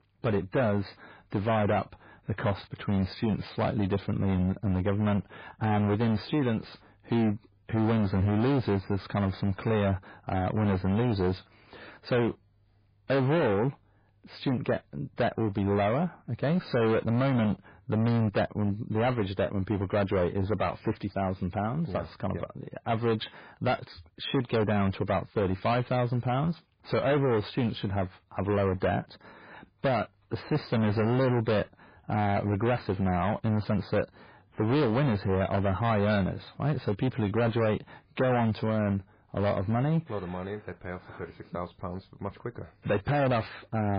But it does divide up the cost between students slightly differently and the government. And within students, who who wins and who loses, is kind of some clear uh, winners and losers. So. Overall, student get debt will be lower. Okay, so at the moment, the mean debt, when the average debt when people graduate, is about fifty thousand yeah, pounds. That's kind yeah. of the average. That should go down to about thirty-five thousand pounds. So overall, students should have have lower debt. But the system is a little bit uh, regressive now, in the sense that the real winners here are the high earners, right? So people who graduate go on to earn. A lot of money. A lot of money. They pay off the £36,000 much quicker. They pay it off uh,